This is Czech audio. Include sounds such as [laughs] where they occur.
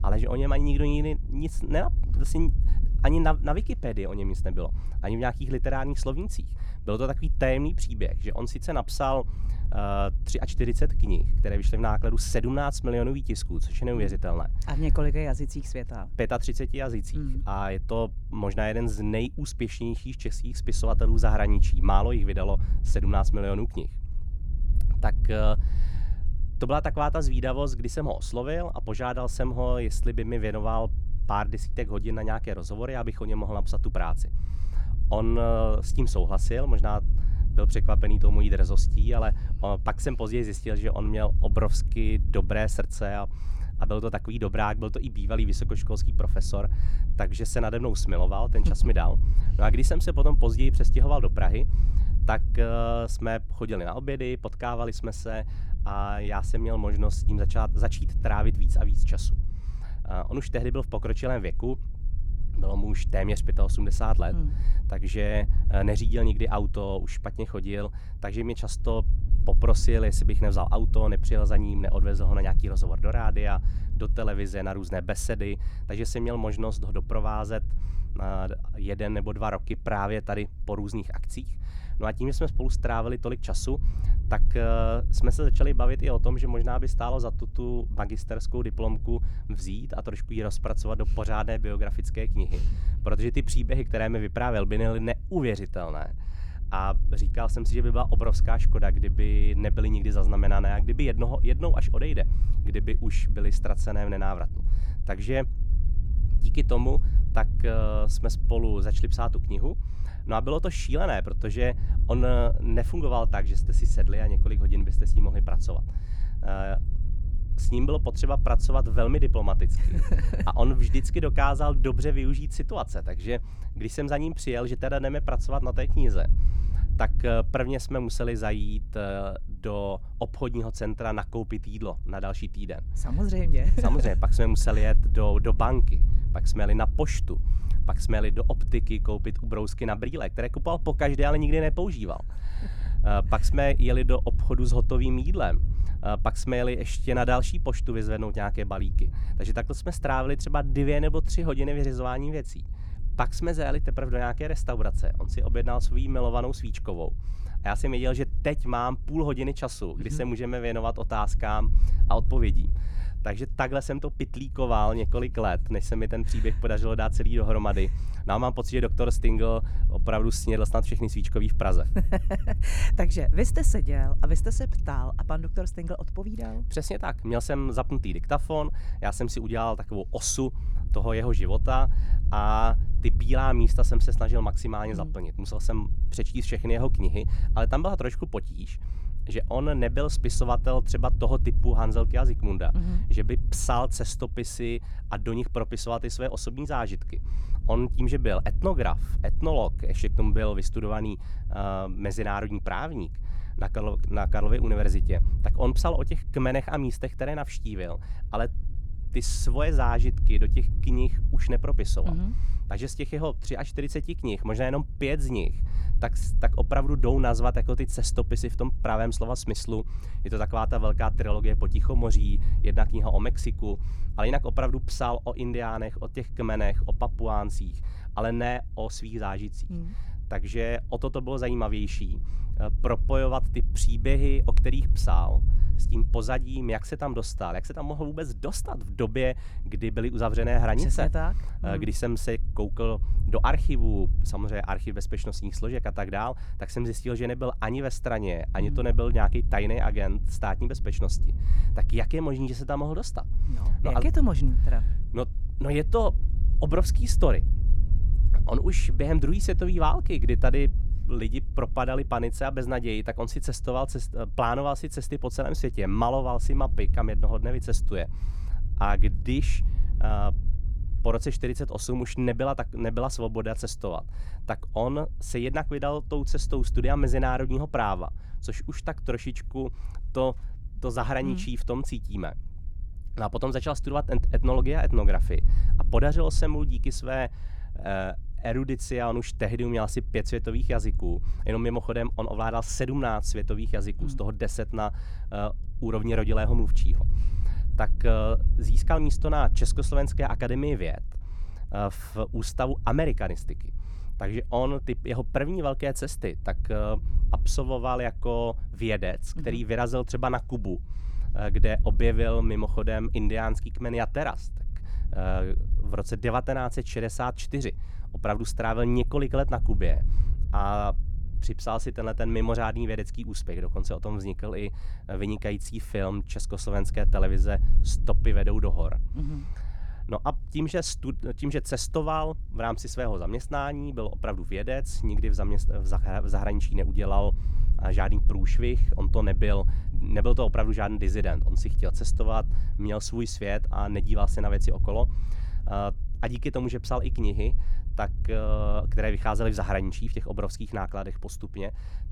ale že o něm ani nikdo nikdy nic nenapsal. ani na, na Wikipedii o něm nic nebylo, ani v nějakých literárních slovnících. Byl to takový tajemný příběh, že on sice napsal uh, 43 knih, které vyšly v nákladu 17 milionů výtisků, což je neuvěřitelné. A v několika jazycích světa. 35 jazycích mm-hmm. a je to možná jeden z nejúspěšnějších českých spisovatelů zahraničí, málo jich vydalo 17 milionů knih. Tak. Uh, to byla taková ta zvídavost, kdy jsem ho oslovil a požádal jsem ho, jestli by mi věnoval pár desítek hodin na nějaké rozhovory, abych o něm mohl napsat tu práci. On s tím souhlasil, možná byl překvapený tou mojí drzostí, ale pak jsem později zjistil, že on měl obrovsky dobré srdce a, a byl to takový dobrák, byl to i bývalý vysokoškolský profesor, takže se nade mnou smiloval, ten čas mi dal. No a když jsem se potom později přestěhoval do Prahy, tak jsme chodili na obědy, potkávali jsme se a já jsem měl možnost s tím začát, začít trávit víc a víc času. On už tehdy byl v pokročilém věku, bylo mu už téměř 85 let, mm. takže neřídil nikdy auto, už špatně chodil, takže mě často poprosili, jestli bych nevzal auto, nepřijel za ním, neodvezl ho na nějaký rozhovor do rádia, do televize, na různé besedy. Takže jsem měl možnost ho doprovázet na jeden nebo dva roky právě tady po různých akcích. No a tím, že jsme spolu strávili tolik času, tak jsme se začali bavit i o tom, že možná by stálo za tu magisterskou diplomku vzít a trošku ji rozpracovat do pořádné biografické knihy. Protože ty příběhy, které mi vyprávěl, by byly neuvěřitelné. A říkal jsem si, že by byla obrovská škoda, kdyby nebyly nikdy zaznamenané a kdyby jednoho, jednou až odejde, kdyby už byly ztracené v nenávratnu. Takže díky tomu tak jsme spolu začali psát tu knihu. No a bylo to šílené, protože on nefungoval tak, že jste si sedli a několik hodin byste s ním mohli pracovat. S ním bylo potřeba pracovat velmi diplomaticky a on vždycky dokázal dobře využít situace, takže když jsem za ním přijel, že teda jdeme pracovat na té knize, tak prvně jsme museli zajít do obchodního centra nakoupit jídlo na další týden. Samozřejmě. Samozřejmě, pak jsme museli jet do, do banky, pak jsme jeli na poštu, pak jsme jeli do optiky koupit ubrousky na brýle, které kupoval po každé, ale nikdy nepoužíval. Pak jsme jeli do obchodu s hotovým jídlem, pak jsme jeli ještě na další poštu vyzvednout nějaké balíky. Takže takto jsme strávili třeba dvě nebo tři hodiny vyřizování věcí. Pak jsme zajeli teprve do nějaké restaurace. On si objednal svou milovanou svíčkovou. A já jsem věděl, že teď mám půl hodiny času, kdy mm-hmm. se můžeme věnovat otázkám a odpovědím. Takže takhle jsem to pitlíkoval několik let, než se mi ten příběh podařilo dát celý dohromady. No a mám pocit, že doktor Stingl opravdu snědl snad všechny svíčkový v Praze. [laughs] Takže vy jste seděl a vy jste se ptal, a pan doktor Stingl odpovídal? Přesně tak. Měl jsem zapnutý diktafon, já jsem si udělal takovou osu, toho Jeho života a ty bílá místa jsem se snažil maximálně hmm. zaplnit. Musel jsem přečíst všechny jeho knihy, ale tam byla trošku potíž, že on nebyl spisovatel třeba toho typu Hanzelky a Zygmunda, hmm. že by psal cestopisy a do nich propisoval ty své osobní zážitky. On tím, že byl etnograf, etnolog, ještě k tomu byl vystudovaný uh, mezinárodní právník na, Karlo- na Karlově univerzitě, tak on psal o těch kmenech a místech, které navštívil, ale. Ty svoje zážitky do těch knih už nepropisoval. Takže z těch jeho 43 knih, možná jenom pět z nich, tak, tak opravdu jdou nazvat jako ty cestopisy v tom pravém slova smyslu. Je to taková ta velká trilogie po Tichomoří, jedna kniha o Mexiku, ale jinak opravdu psal o indiánech, o těch kmenech, o papuáncích, ale ne o svých zážitcích. Uhum. Takže o to to bylo zajímavější. Propojovat ty příběhy, o kterých psal. S tím pozadím, jak se tam dostal, jak se tam mohl vůbec dostat v době, kdy byly uzavřené hranice. Když hmm. jsem se koukl do archivu, samozřejmě archiv bezpečnostních složek a tak dál, tak jsem zjistil, že nebyl ani ve straně, ani hmm. to nebyl nějaký tajný agent státní bezpečnosti. Tak jak je možné, že se tam mohl dostat. No, no jak a je to možné? No, no je to obrovský story. On už během druhé světové války, kdy tady lidi propadali panice a beznaději, tak on si cestoval, cest, plánoval si cesty po celém světě, maloval si mapy, kam jednoho dne vycestuje. A když uh, po roce 48 už nebyla, tak, nebyla svoboda cestovat, tak on se jednak vydal tou cestou studia mezinárodního práva, což už tak trošičku to, to zahraničí v tom cítíme. No a potom začal studovat etnologie a etnografii. A podařilo se mu díky své uh, a on už tehdy měl asi pět světových jazyků. Jenom mimochodem, on ovládal sedmnáct světových jazyků, z toho deset na uh, úrovni rodilého mluvčího. Tak uh, získal místo na Československé akademii věd uh, v Ústavu amerikanistiky. Takže on ty jeho první velké cesty tak uh, absolvoval jako vědec, který vyrazil třeba na Kubu. Kde objevil, mimochodem, indiánský kmen Jateras. Tak v roce 1964 opravdu strávil několik let na Kubě a připsal si tenhle ten mimořádný vědecký úspěch. Dokonce o tom vznikl i vynikající film československé televize Stopy vedou do hor. No a tím, že, stud- tím, že cestoval v rámci svého zaměstnání, byl opravdu vědec, nikdy v, zaměst- v, zahr- v zahraničí neudělal. A žádný průšvih, on to nebyl, nebyl to opravdu žádný disident. On si chtěl cestovat, měl svůj svět a nedíval se na věci okolo. A díky tomu, že psal i knihy, tak, které vycházely v zahraničí, v těch obrovských nákladech postupně,